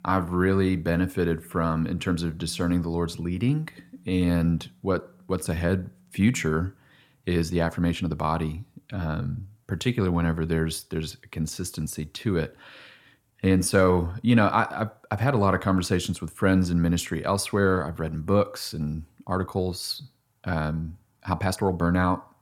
I've really benefited from in terms of discerning the Lord's leading and what what's ahead. Future is the affirmation of the body, um, particularly whenever there's there's a consistency to it. And so, you know, I, I've, I've had a lot of conversations with friends in ministry elsewhere. I've read in books and articles um, how pastoral burnout,